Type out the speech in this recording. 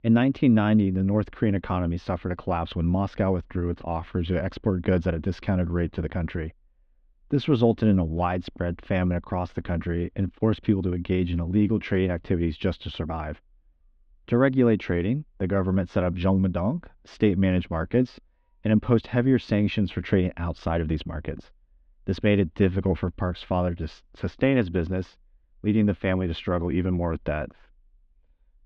in 1990 the north korean economy suffered a collapse when moscow withdrew its offers to export goods at a discounted rate to the country this resulted in a widespread famine across the country and forced people to engage in illegal trade activities just to survive to regulate trading the government set up zongmedon state-managed markets and imposed heavier sanctions for trading outside of these markets this made it difficult for Park's father to sustain his business, leading the family to struggle even more with debt.